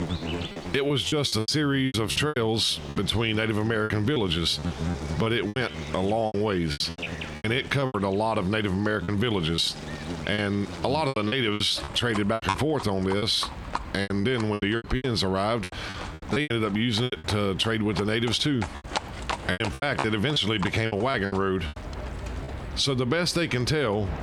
It was just a series of trails between Native American villages, but it went a long ways and it covered a lot of Native American villages, and a lot of the natives traded back and forth on this, and then when the Europeans arrived, they ended up using it to trade with the natives too. And in fact, it eventually became a wagon road. So, the best they can tell,